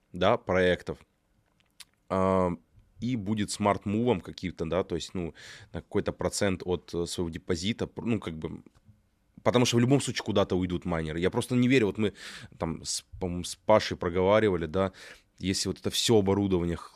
да проектов а, и будет смарт мувом какие-то да то есть ну на какой-то процент от своего депозита ну как бы Потому что в любом случае куда-то уйдут майнеры. Я просто не верю. Вот мы там с, с Пашей проговаривали, да, если вот это все оборудование